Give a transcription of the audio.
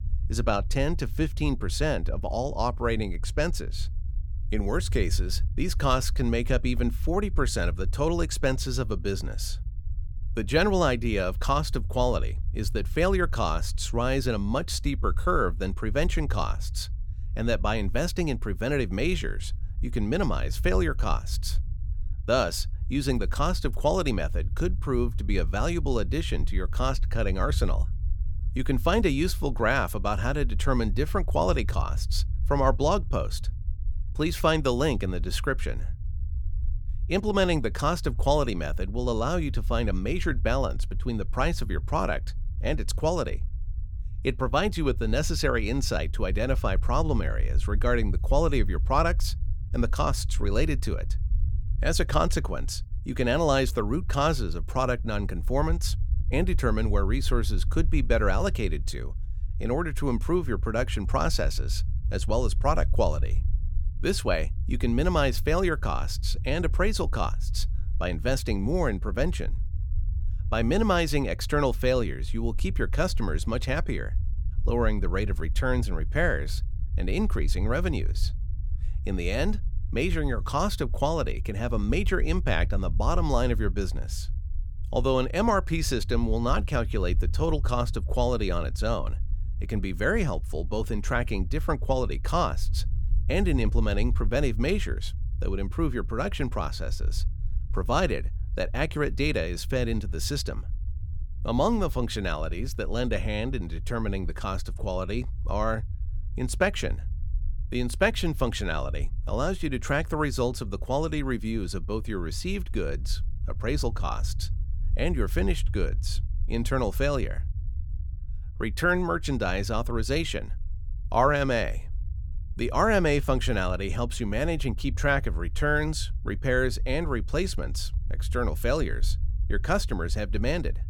is about 10 to 15 percent of all operating expenses. In worst cases, these costs can make up even 40 percent of the total expenses of a business. The general idea of cost of quality is that failure costs rise in a much steeper curve than prevention costs, and that by investing in preventative measures, you can minimize failure costs. Thus, using the cost of quality method could prove to be a valuable addition to your cost cutting arsenal. You can find a useful graph about how to determine different quality costs from our blog post. Please find the link in the description. Implementing the cost of quality method will allow you to find a measured balance between the price of your product and its quality. It provides you with the necessary insight to identify problem areas regarding the quality of your products and the costs related to it. As a consequence, you can analyze the root causes of product nonconformance and determine where resources could be better allocated to in order to improve your production processes as well as product quality. This way, you can minimize failure costs and appraisal costs by investing more in prevention. By minimizing external failures, you will keep your customers much happier, lowering the rate of returns and repairs, and increasing revenues. In the end, measuring your cost of quality can have a major impact on the bottom line of your business. Although an MRP system will not calculate the total cost of quality on its own, it can be very helpful both in tracking different quality costs and in implementing preventive measures that would improve your production processes provided that accurate data is fed into the system among the functionalities that lend a hand in determining the cost of quality are inspection the inspection functionality allows you to track the results of the quality reviews of both your received goods appraisal costs and your finished goods internal failure return merchandise authorization rma the RMA functionality helps you manage and keep track of returns, repairs and replacements, external failures your customers have demanded.